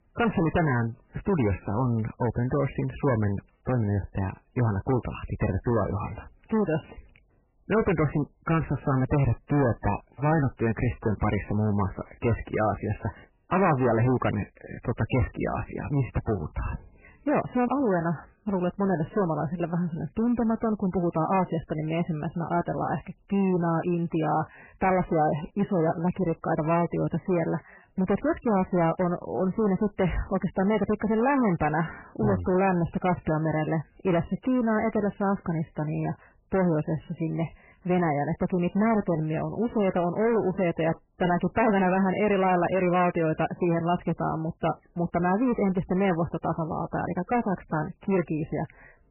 Kanssani tänään studiossa on Open Doorsin Suomen toiminnanjohtaja Johanna Kultalahti. Tervetuloa Johanna. Kiitos. Me Open Doorsin kanssa saamme tehdä työtä vainottujen kristityön parissa muun muassa Keski-Aasiassa. Avaa vielä hiukan tuota Keski-Aasiaa. Mistä puhutaan? Joo, se on alueena, mä luulen, että monelle suomalaiselle vähän sellainen tuntematon, kun puhutaan Aasiasta, niin me ensimmäisenä ajatellaan ehkä Kiinaa, Intiaa, tällaisia isoja väkirikkaita valtioita siellä. Mutta keski-Aasia on, on siinä sitten oikeastaan meitä pikkasen lähempänä ulottuu mm. lännestä merelle, idässä Kiinaa, etelässä Afganistaniin ja pohjoisessa sinne Venäjälle. Toki niitä määritelmiä on useita, on ollut useita, ja tänäkin päivänä vähän eri lailla eri valtioita siihen lasketaan, mutta, mutta nämä viisi entistä neuvostotasavaltaa, eli Kasakstan, Kirgisia,